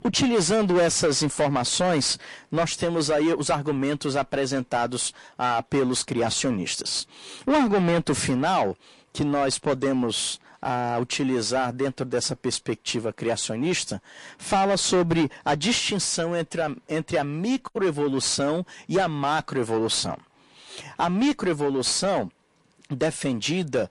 Utilizando essas informações, nós temos aí os argumentos apresentados uh, pelos criacionistas. Um argumento final que nós podemos uh, utilizar dentro dessa perspectiva criacionista fala sobre a distinção entre a, entre a microevolução e a macroevolução. A microevolução, defendida